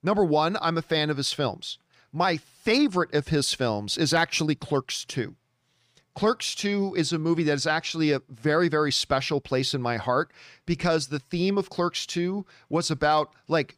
Number one, I'm a fan of his films. My favorite of his films is actually Clerks Two. Clerks Two is a movie that is actually a very, very special place in my heart because the theme of Clerks Two was about like,